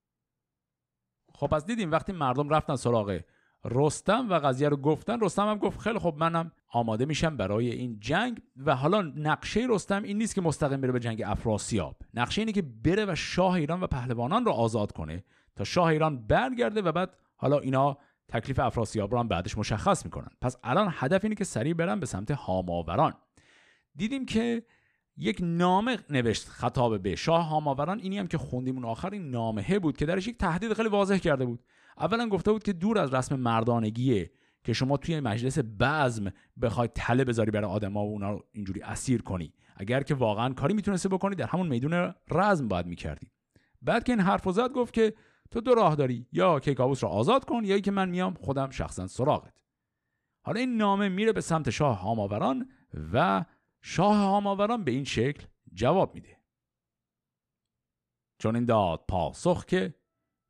خب از دیدیم وقتی مردم رفتن سراغه رستم و قضیه رو گفتن رستم هم گفت خیلی خب منم آماده میشم برای این جنگ و حالا نقشه رستم این نیست که مستقیم بره به جنگ افراسیاب نقشه اینه که بره و شاه ایران و پهلوانان رو آزاد کنه تا شاه ایران برگرده و بعد حالا اینا تکلیف افراسیاب رو هم بعدش مشخص میکنن پس الان هدف اینه که سریع برم به سمت هاماوران دیدیم که یک نامه نوشت خطاب به شاه هاماوران اینی هم که خوندیم اون آخرین نامه بود که درش یک تهدید خیلی واضح کرده بود اولا گفته بود که دور از رسم مردانگیه که شما توی مجلس بزم بخوای تله بذاری برای آدما و اونا رو اینجوری اسیر کنی اگر که واقعا کاری میتونسته بکنی در همون میدون رزم باید میکردی بعد که این حرف رو زد گفت که تو دو راه داری یا کیکاوس رو آزاد کن یا که من میام خودم شخصا سراغت حالا این نامه میره به سمت شاه هاماوران و شاه هاماوران به این شکل جواب میده چون این داد پاسخ